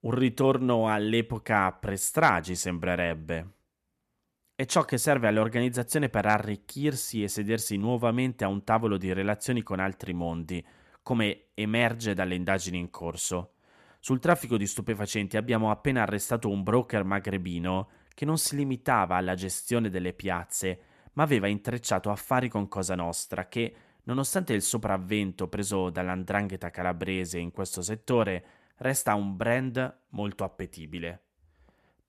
Un ritorno all'epoca pre-stragi, sembrerebbe. È ciò che serve all'organizzazione per arricchirsi e sedersi nuovamente a un tavolo di relazioni con altri mondi come emerge dalle indagini in corso. Sul traffico di stupefacenti abbiamo appena arrestato un broker magrebino che non si limitava alla gestione delle piazze, ma aveva intrecciato affari con Cosa Nostra, che, nonostante il sopravvento preso dall'andrangheta calabrese in questo settore, resta un brand molto appetibile.